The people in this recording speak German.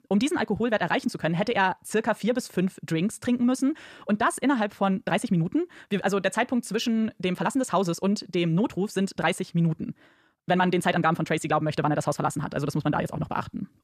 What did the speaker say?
Um diesen Alkoholwert erreichen zu können, hätte er circa vier bis fünf Drinks trinken müssen. Und das innerhalb von 30 Minuten. Also der Zeitpunkt zwischen dem Verlassen des Hauses und dem Notruf sind 30 Minuten. Wenn man den Zeitangaben von Tracy glauben möchte, wann er das Haus verlassen hat. Also das muss man da jetzt auch noch beachten.